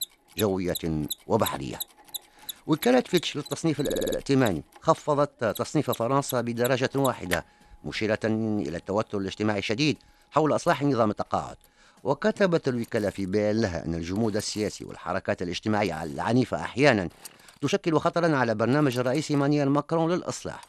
جوية وبحرية وكالة فيتش للتصنيف الائتماني خفضت تصنيف فرنسا بدرجة واحدة مشيرة إلى التوتر الاجتماعي الشديد حول اصلاح نظام التقاعد، وكتبت الوكاله في بيان لها ان الجمود السياسي والحركات الاجتماعيه العنيفه احيانا تشكل خطرا على برنامج الرئيس مانييل ماكرون للاصلاح.